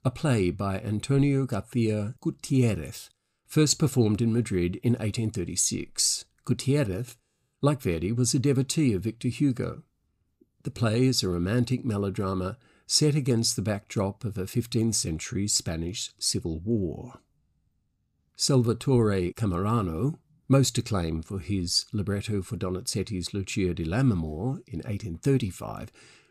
a play by Antonio García Gutierrez, first performed in Madrid in 1836. Gutierrez, like Verdi, was a devotee of Victor Hugo. The play is a romantic melodrama set against the backdrop of a fifteenth century spanish civil war salvatore camerano most acclaimed for his libretto for donizetti's lucia di lammermoor in